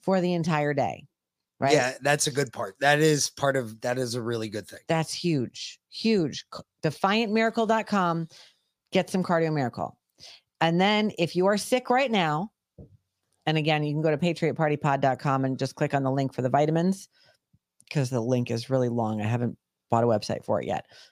for the entire day. Right. Yeah. That's a good part. That is part of that is a really good thing. That's huge, huge. DefiantMiracle.com, get some Cardio Miracle. And then if you are sick right now, and again, you can go to PatriotPartyPod.com and just click on the link for the vitamins because the link is really long. I haven't bought a website for it yet.